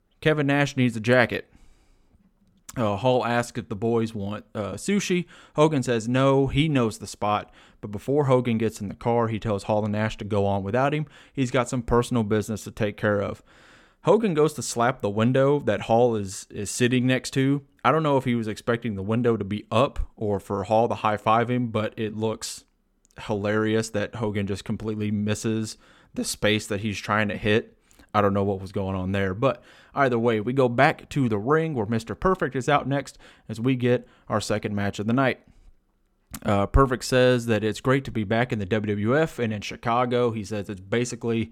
Kevin Nash needs a jacket. Uh, Hall asks if the boys want uh, sushi. Hogan says no, he knows the spot. But before Hogan gets in the car, he tells Hall and Nash to go on without him. He's got some personal business to take care of. Hogan goes to slap the window that Hall is, is sitting next to. I don't know if he was expecting the window to be up or for Hall to high five him, but it looks hilarious that Hogan just completely misses the space that he's trying to hit. I don't know what was going on there, but either way, we go back to the ring where Mr. Perfect is out next as we get our second match of the night. Uh, Perfect says that it's great to be back in the WWF and in Chicago. He says it's basically